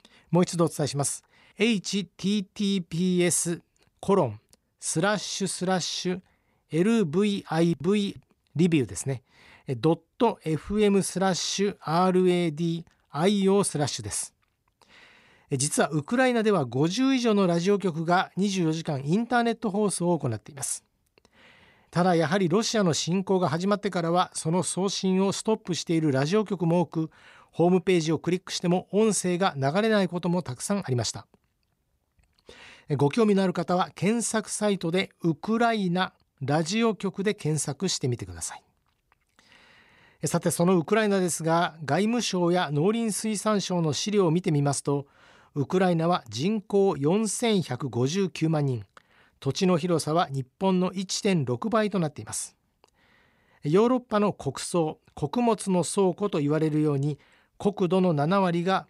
もう一度お伝えします。https, コロン、スラッシュ、スラッシュ、lviv、リビューですね。ドット .fm, スラッシュ、rad, io, スラッシュです。実は、ウクライナでは50以上のラジオ局が24時間インターネット放送を行っています。ただ、やはりロシアの侵攻が始まってからは、その送信をストップしているラジオ局も多く、ホームページをクリックしても音声が流れないこともたくさんありました。ご興味のある方は検索サイトでウクライナラジオ局で検索してみてください。さて、そのウクライナですが、外務省や農林水産省の資料を見てみますと、ウクライナは人口4159万人、土地の広さは日本の1.6倍となっています。ヨーロッパの国葬、穀物の倉庫と言われるように、国土の7割が